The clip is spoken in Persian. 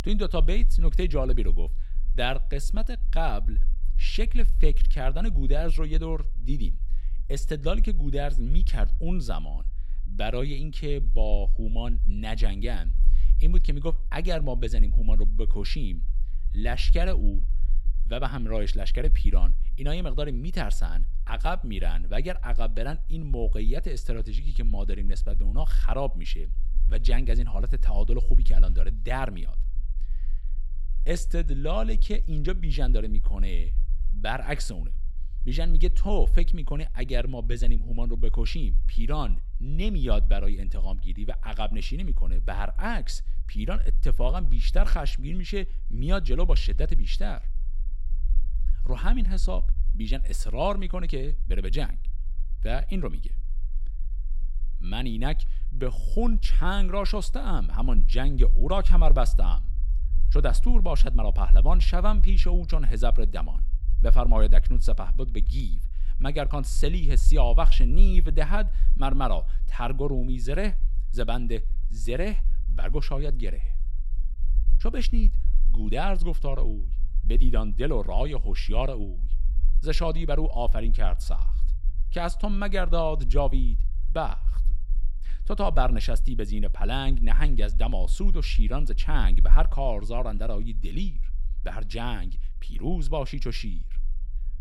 تو این دوتا بیت نکته جالبی رو گفت در قسمت قبل شکل فکر کردن گودرز رو یه دور دیدیم استدلالی که گودرز میکرد اون زمان برای اینکه با هومان نجنگن این بود که میگفت اگر ما بزنیم هومان رو بکشیم لشکر او و به همراهش لشکر پیران اینا یه مقدار میترسن عقب میرن و اگر عقب برن این موقعیت استراتژیکی که ما داریم نسبت به اونا خراب میشه و جنگ از این حالت تعادل خوبی که الان داره در میاد استدلال که اینجا بیژن داره میکنه برعکس اونه بیژن میگه تو فکر میکنه اگر ما بزنیم هومان رو بکشیم پیران نمیاد برای انتقام گیری و عقب نشینی میکنه برعکس پیران اتفاقا بیشتر خشمگین میشه میاد جلو با شدت بیشتر رو همین حساب بیژن اصرار میکنه که بره به جنگ و این رو میگه من اینک به خون چنگ را شستم همان جنگ او را کمر بستم چو دستور باشد مرا پهلوان شوم پیش او چون هزبر دمان بفرمای دکنون سپه بود به گیو مگر کان سی سیاوخش نیو دهد مرمرا ترگ رومی زره زبند زره برگو شاید گره چو بشنید گوده گفتار اوی بدیدان دل و رای هوشیار اوی ز شادی بر او آفرین کرد سخت که از تو مگرداد داد جاوید بخت تو تا برنشستی به زین پلنگ نهنگ از دماسود و شیران ز چنگ به هر کارزار اندر آیی دلیر در جنگ پیروز باشی چشیر. شیر